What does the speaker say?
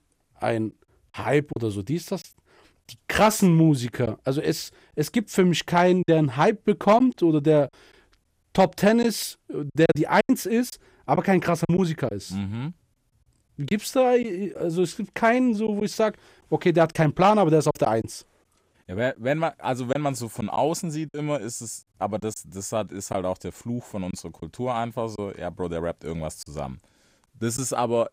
ein Hype oder so, die ist das. Krassen Musiker. Also, es, es gibt für mich keinen, der einen Hype bekommt oder der Top Tennis, der die Eins ist, aber kein krasser Musiker ist. Mhm. Gibt es da, also es gibt keinen, so, wo ich sage, okay, der hat keinen Plan, aber der ist auf der Eins. Ja, wenn man, also, wenn man es so von außen sieht, immer ist es, aber das, das hat, ist halt auch der Fluch von unserer Kultur einfach so, ja, Bro, der rappt irgendwas zusammen. Das ist aber